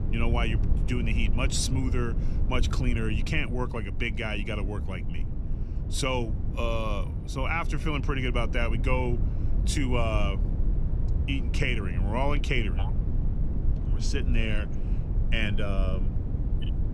you know, while you're doing the heat. Much smoother, much cleaner. You can't work like a big guy, you gotta work like me. So uh so after feeling pretty good about that, we go to uh eating catering and we're all in catering. And we're sitting there, and um,